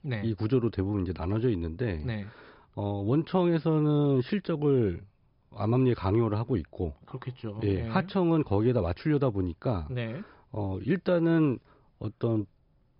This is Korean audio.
네. 이 구조로 대부분 이제 나눠져 있는데 네. 어 원청에서는 실적을 암암리에 강요를 하고 있고 그렇겠죠. 네 오케이. 하청은 거기에다 맞추려다 보니까 네어 일단은 어떤